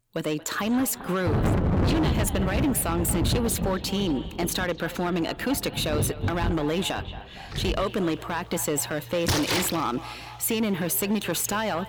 with a timeless groove. Yuna has been writing songs since she was 14 and started performing acoustic shows around Malaysia. She openly practices her faith in Islam, seen in her signature style